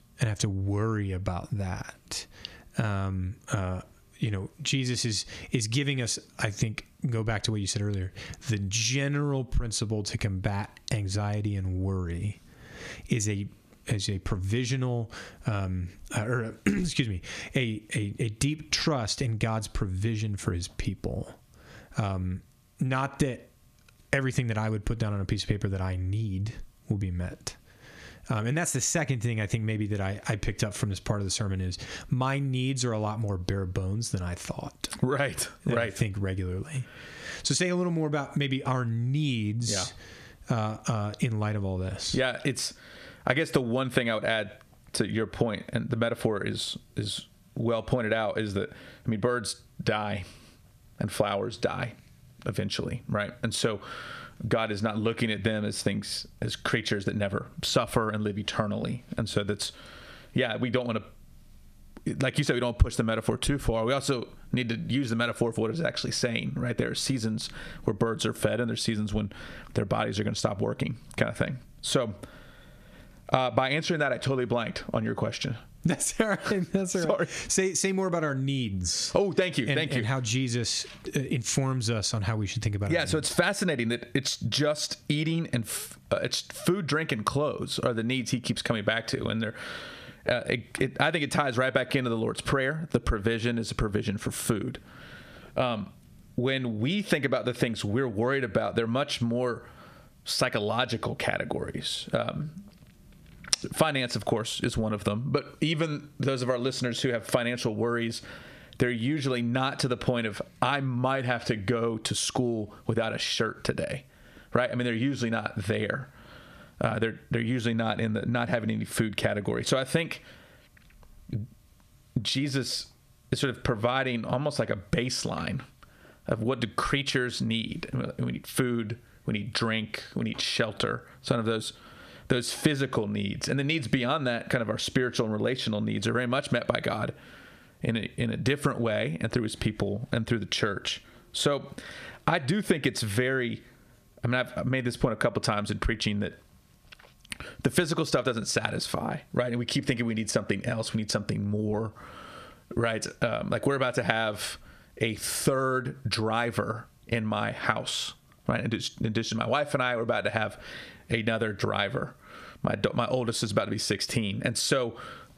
and have to worry about that. Um, uh, you know, Jesus is is giving us. I think go back to what you said earlier. The general principle to combat anxiety and worry is a as a provisional, um, or a, excuse me, a, a a deep trust in God's provision for His people, um, not that everything that I would put down on a piece of paper that I need will be met, um, and that's the second thing I think maybe that I I picked up from this part of the sermon is my needs are a lot more bare bones than I thought. Right, right. I think regularly. So say a little more about maybe our needs yeah. uh, uh, in light of all this. Yeah, it's i guess the one thing i would add to your point and the metaphor is, is well pointed out is that i mean birds die and flowers die eventually right and so god is not looking at them as things as creatures that never suffer and live eternally and so that's yeah we don't want to like you said we don't push the metaphor too far we also need to use the metaphor for what it's actually saying right there are seasons where birds are fed and there are seasons when their bodies are going to stop working kind of thing so uh, by answering that, I totally blanked on your question. That's, all right. That's all sorry. Right. Say say more about our needs. Oh, thank you, and, thank you. And how Jesus informs us on how we should think about it. Yeah, our so it's fascinating that it's just eating and uh, it's food, drink, and clothes are the needs he keeps coming back to, and there. Uh, I think it ties right back into the Lord's Prayer. The provision is a provision for food. Um, when we think about the things we're worried about, they're much more psychological categories. Um finance of course is one of them but even those of our listeners who have financial worries they're usually not to the point of i might have to go to school without a shirt today right i mean they're usually not there uh, they're they're usually not in the not having any food category so i think jesus is sort of providing almost like a baseline of what do creatures need we need food we need drink we need shelter some of those those physical needs and the needs beyond that kind of our spiritual and relational needs are very much met by God in a, in a different way and through his people and through the church. So I do think it's very, I mean, I've made this point a couple of times in preaching that the physical stuff doesn't satisfy. Right. And we keep thinking we need something else. We need something more. Right. Um, like we're about to have a third driver in my house. Right. In addition to my wife and I We're about to have another driver. My, my oldest is about to be 16 and so